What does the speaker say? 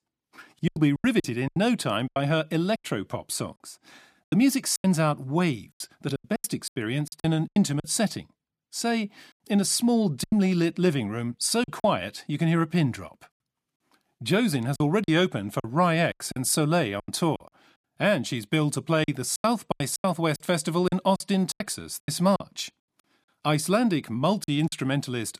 You'll be riveted in no time by her electropop songs. The music sends out waves that are best experienced in an intimate setting say in a small dimly lit living room so quiet you can hear a pin drop josin has already opened for Rye X and soleil on tour and she's billed to play the south by southwest festival in austin texas this march icelandic multi-instrumentalist